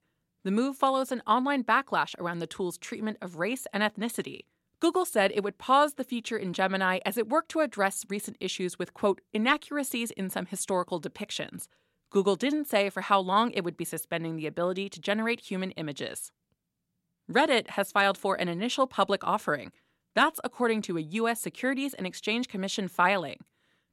The move follows an online backlash around the tool's treatment of race and ethnicity. Google said it would pause the feature in Gemini as it worked to address recent issues with, quote, inaccuracies in some historical depictions. Google didn't say for how long it would be suspending the ability to generate human images. Reddit has filed for an initial public offering. That's according to a U.S. Securities and Exchange Commission filing.